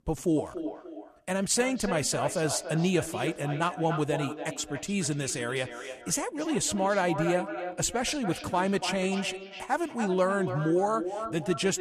before. And I'm saying to myself, as a neophyte and not one with any expertise in this area, is that really a smart idea, especially with climate change? Haven't we learned more than to